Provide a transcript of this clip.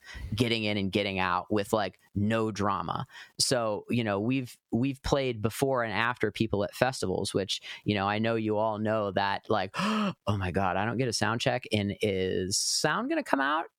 getting in and getting out with like no drama. So you know, we've we've played before and after people at festivals, which you know, I know you all know that. Like, oh my god, I don't get a sound check. And is sound gonna come out